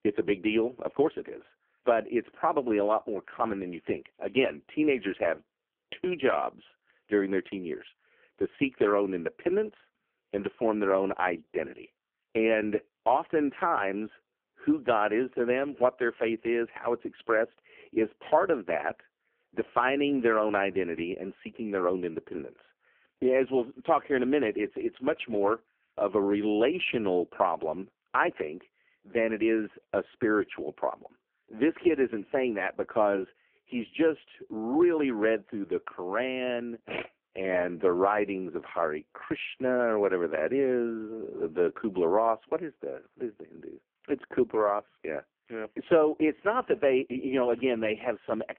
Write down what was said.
it's a big deal. Of course it is, but it's probably a lot more common than you think. Again, teenagers have two jobs during their teen years. To seek their own independence and to form their own identity. And oftentimes, who God is to them, what their faith is, how it's expressed, is part of that, defining their own identity and seeking their own independence. As we'll talk here in a minute, it's it's much more of a relational problem, I think, than it is a spiritual problem. This kid isn't saying that because he's just really read through the Quran and the writings of hari krishna or whatever that is the kubla ras what is the what is the hindu it's kubla ras yeah yeah so it's not that they you know again they have some